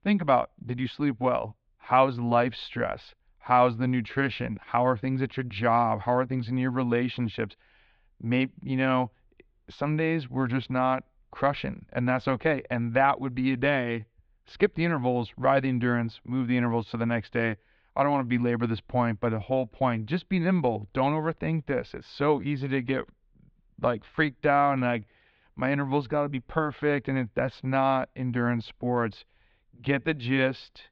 Think about did you sleep well? How's life stress? how's the nutrition how are things at your job how are things in your relationships maybe you know some days we're just not crushing and that's okay and that would be a day skip the intervals ride the endurance move the intervals to the next day i don't want to belabor this point but a whole point just be nimble don't overthink this it's so easy to get like freaked out and like my intervals gotta be perfect and it, that's not endurance sports get the gist